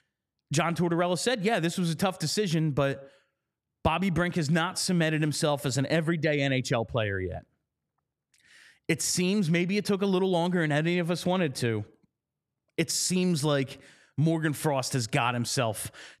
John Tortorella said, Yeah, this was a tough decision, but Bobby Brink has not cemented himself as an everyday NHL player yet. It seems maybe it took a little longer than any of us wanted to. It seems like Morgan Frost has got himself